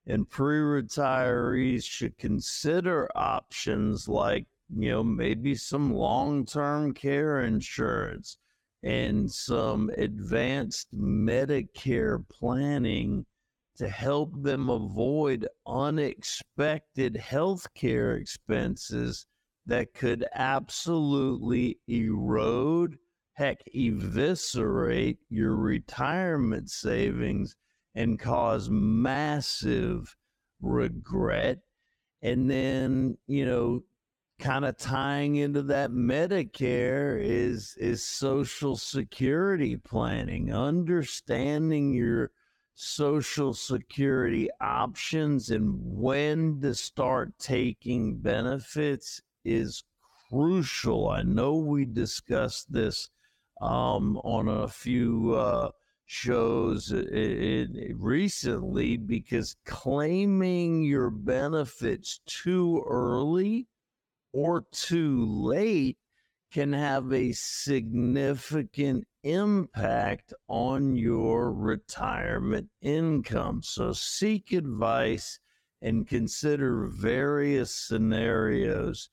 And pre-retirees should consider options like you know, maybe some long-term care insurance and some advanced Medicare planning to help them avoid unexpected healthcare expenses that could absolutely erode heck eviscerate your retirement savings and cause massive regret and then you know kind of tying into that medicare is is social security planning understanding your social security options and when to start taking benefits is crucial i know we discussed this um, on a few uh, shows I- I recently because claiming your benefits too early or too late can have a significant impact on your retirement income. So, seek advice and consider various scenarios